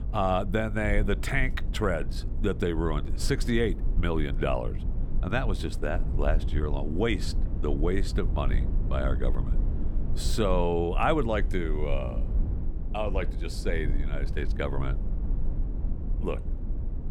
Then they the tank treads that they ruined sixty eight million dollars. And that was just that last year alone. Waste the waste of money by our government. So I would like to uh, I would like to just say to the United States government, look.